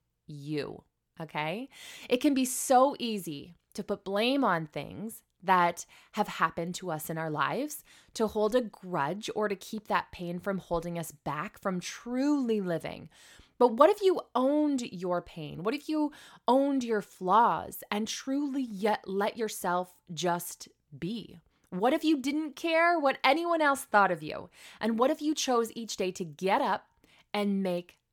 you. Okay? It can be so easy. To put blame on things that have happened to us in our lives, to hold a grudge or to keep that pain from holding us back from truly living. But what if you owned your pain? What if you owned your flaws and truly yet let yourself just be? What if you didn't care what anyone else thought of you? And what if you chose each day to get up and make